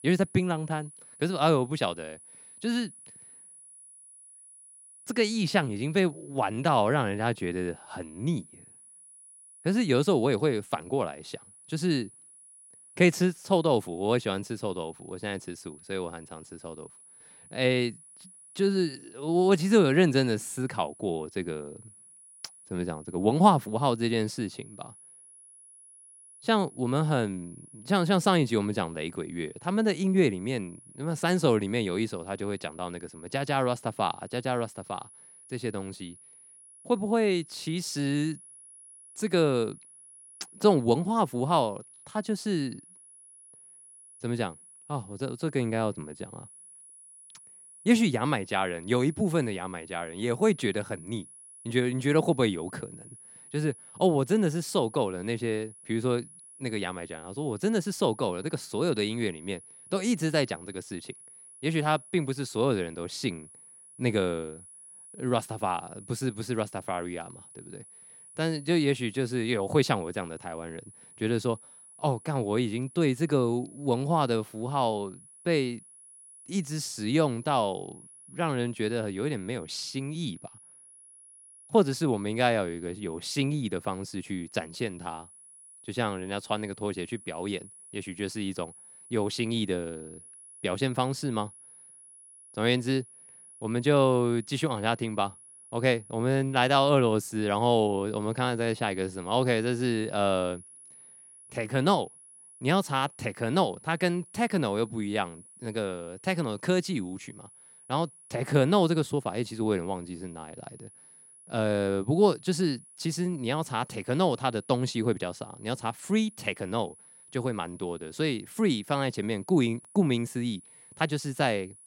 因为它槟榔摊。可是哎呦、啊，我不晓得、欸，就是这个意象已经被玩到让人家觉得很腻。可是有的时候我也会反过来想，就是。可以吃臭豆腐，我喜欢吃臭豆腐。我现在吃素，所以我很常吃臭豆腐。哎、欸，就是我，我其实有认真的思考过这个怎么讲这个文化符号这件事情吧。像我们很像像上一集我们讲雷鬼乐，他们的音乐里面，那么三首里面有一首，他就会讲到那个什么加加 r a s t a f a 加加 r a s t a f a 这些东西，会不会其实这个这种文化符号？他就是怎么讲啊、哦？我这这个应该要怎么讲啊？也许牙买加人有一部分的牙买加人也会觉得很腻。你觉得你觉得会不会有可能？就是哦，我真的是受够了那些，比如说那个牙买加人他说，我真的是受够了这、那个所有的音乐里面都一直在讲这个事情。也许他并不是所有的人都信那个 Rastafar，不是不是 r a s t a f a r i a 嘛，对不对？但是就也许就是也有会像我这样的台湾人觉得说。哦，看我已经对这个文化的符号被一直使用到让人觉得有一点没有新意吧，或者是我们应该要有一个有新意的方式去展现它，就像人家穿那个拖鞋去表演，也许就是一种有新意的表现方式吗？总而言之，我们就继续往下听吧。OK，我们来到俄罗斯，然后我们看看再下一个是什么。OK，这是呃。Techno，你要查 Techno，它跟 Techno 又不一样。那个 Techno 科技舞曲嘛，然后 Techno 这个说法，哎、欸，其实我有点忘记是哪里来的。呃，不过就是其实你要查 Techno，它的东西会比较少。你要查 Free Techno 就会蛮多的。所以 Free 放在前面，顾名顾名思义，它就是在